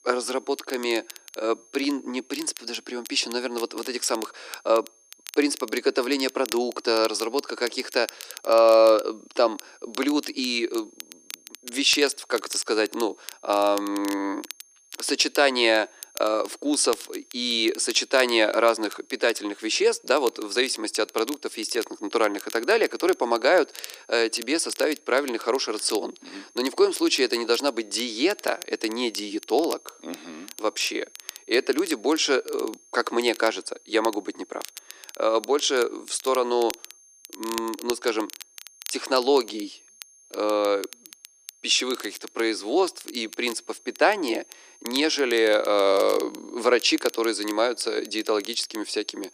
э, разработками э, прин, не принципа даже приема пищи, наверное, вот вот этих самых э, принципов приготовления продукта, разработка каких-то э, там блюд и э, веществ, как это сказать, ну. Эм, Сочетание э, вкусов и сочетание разных питательных веществ, да, вот в зависимости от продуктов естественных, натуральных и так далее, которые помогают э, тебе составить правильный, хороший рацион. Mm-hmm. Но ни в коем случае это не должна быть диета, это не диетолог mm-hmm. вообще. И это люди больше, э, как мне кажется, я могу быть неправ, э, больше в сторону, э, ну скажем, технологий. Э, пищевых каких-то производств и принципов питания, нежели э, врачи, которые занимаются диетологическими всякими